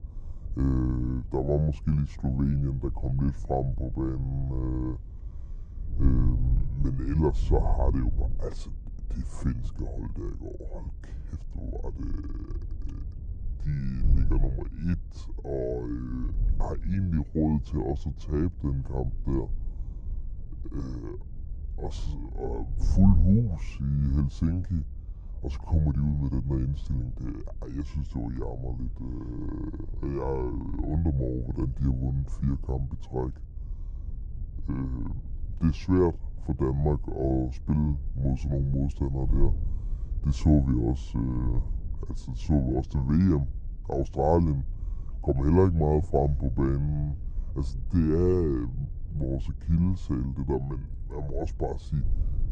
Øh, der var måske lige Slovenien, der kom lidt frem på banen øh, øh, Men ellers så har det jo bare Altså, det finske hold der går Hold kæft, hvor var det øh, De ligger nummer et Og øh, har egentlig råd til også at tabe den kamp der øh, og, så, og fuld hus i Helsinki Og så kommer de ud med den der indstilling der. Ej, Jeg synes, det var jammerligt øh, Og jeg undrer mig over, hvordan de har vundet fire kampe i træk øh, Det er svært for Danmark At spille mod sådan nogle modstandere der Det så vi også øh, Altså, det så vi også til VM Australien kommer heller ikke meget frem på banen. Altså det er vores kildesalg det der, men man må også bare sige,